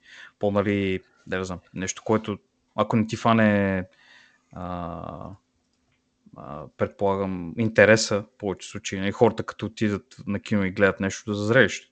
Понали, да не знам, нещо, което ако не ти фане. А, а, предполагам, интереса, в повечето в случаи, и нали хората, като отидат на кино и гледат нещо да за